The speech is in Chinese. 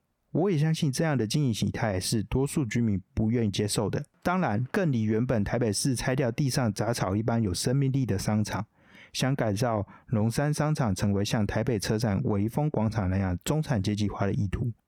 。我也相信这样的经营形态是多数居民不愿意接受的。当然，更离原本台北市拆掉地上杂草一般有生命力的商场，想改造龙山商场成为像台北车站、威风广场那样中产阶级化的意图